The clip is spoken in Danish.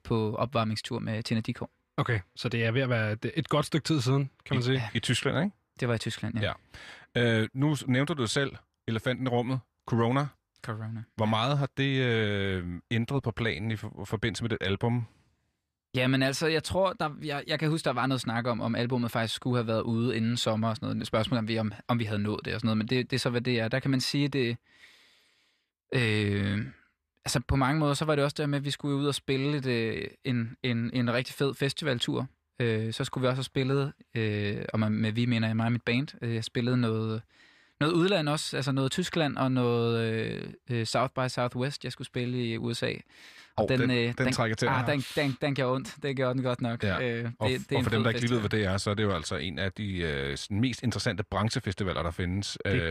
på opvarmningstur med Tina Okay, så det er ved at være et godt stykke tid siden, kan man I, sige. I, I Tyskland, ikke? Det var i Tyskland, ja. ja. Æ, nu nævnte du selv Elefanten i rummet, Corona. Corona. Hvor meget har det øh, ændret på planen i for- for forbindelse med det album? Jamen altså jeg tror der, jeg, jeg kan huske der var noget snak om om albummet faktisk skulle have været ude inden sommer og sådan noget. spørgsmål vi om om vi havde nået det og sådan noget, men det, det er så var det ja. Der kan man sige det øh, altså på mange måder så var det også der med at vi skulle ud og spille det, en en en rigtig fed festivaltur. Øh, så skulle vi også have spillet øh, og man, med vi mener i mig og mit band, jeg øh, spillede noget noget udland også, altså noget Tyskland og noget øh, South by Southwest, jeg skulle spille i USA. Og oh, den, den, øh, den, den trækker til. Ah, ah, den, den, den, den gør ondt, det gør den godt nok. Ja. Øh, det, og for, det og for dem, der festival. ikke lige ved, hvad det er, så er det jo altså en af de øh, mest interessante branchefestivaler, der findes